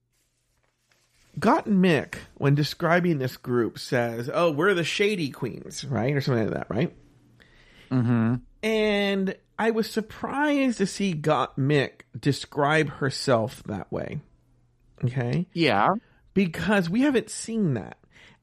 Got Mick, when describing this group, says, Oh, we're the shady queens, right? Or something like that, right? Mm-hmm. And I was surprised to see Got Mick describe herself that way. Okay. Yeah. Because we haven't seen that.